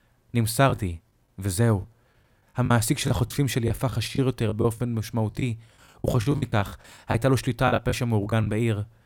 נמסרתי, וזהו. המעסיק של החוצפים שלי הפך עשיר יותר באופן משמעותי. וחשוב מכך, הייתה לו שליטה על הפשע מאורגן בעיר.